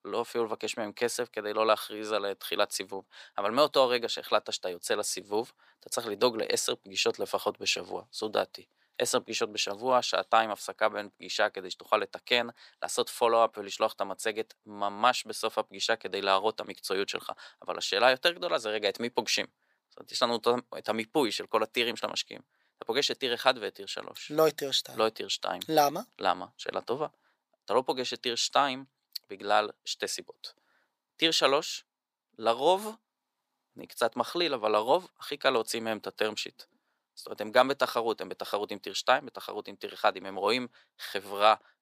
לא אפילו לבקש מהם כסף כדי לא להכריז על תחילת סיבוב. אבל מאותו הרגע שהחלטת שאתה יוצא לסיבוב, אתה צריך לדאוג לעשר פגישות לפחות בשבוע. זו דעתי. עשר פגישות בשבוע, שעתיים הפסקה בין פגישה כדי שתוכל לתקן, לעשות פולו-אפ ולשלוח את המצגת ממש בסוף הפגישה כדי להראות המקצועיות שלך. אבל השאלה ה זאת אומרת, יש לנו את, את המיפוי של כל הטירים של המשקיעים, אתה פוגש את טיר 1 ואת טיר 3. לא את טיר 2. לא את טיר 2. למה? למה? שאלה טובה. אתה לא פוגש את טיר 2 בגלל שתי סיבות. טיר 3, לרוב, אני קצת מכליל, אבל לרוב הכי קל להוציא מהם את הטרם שיט. זאת אומרת, הם גם בתחרות, הם בתחרות עם טיר 2, בתחרות עם טיר 1, אם הם רואים חברה